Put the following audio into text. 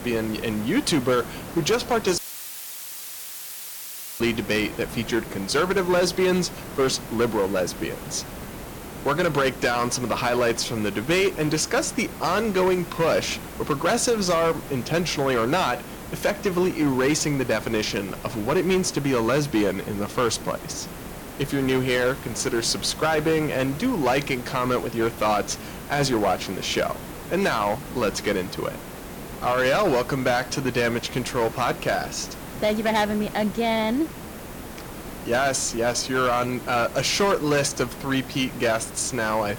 and YouTuber who just participated Jubilee debate that featured conservative lesbians versus liberal lesbians. We're going to break down some of the highlights from the debate and discuss the ongoing push where progressives are intentionally or not effectively erasing the definition of what it means to be a lesbian in the first place. If you're new here, consider subscribing and do like and comment with your thoughts as you're watching the show. And now let's get into it. Ariel, welcome back to the Damage Control Podcast. Thank you for having me again. Yes, yes. You're on uh, a short list of three Pete guests now, I